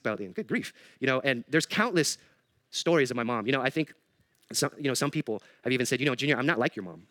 in good grief you know and there's countless stories of my mom you know i think some, you know, some people have even said you know junior i'm not like your mom